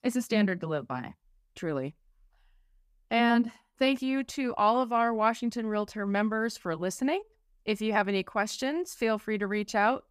it's a standard to live by truly and thank you to all of our washington realtor members for listening if you have any questions feel free to reach out